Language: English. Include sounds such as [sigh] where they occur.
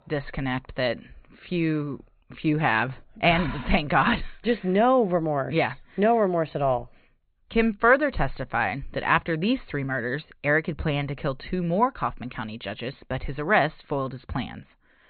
disconnect that few few have and [sighs] thank God. Just no remorse. Yeah. No remorse at all. Kim further testified that after these three murders, Eric had planned to kill two more Kaufman County judges, but his arrest foiled his plans.